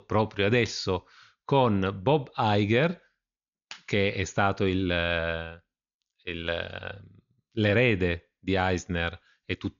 proprio adesso. Con Bob Iger, che è stato il, il, l'erede di Eisner e